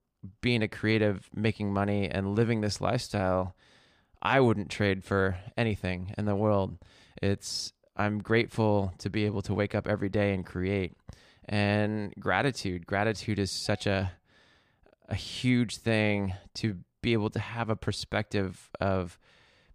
being a creative making money and living this lifestyle I wouldn't trade for anything in the world it's I'm grateful to be able to wake up every day and create and gratitude gratitude is such a a huge thing to be able to have a perspective of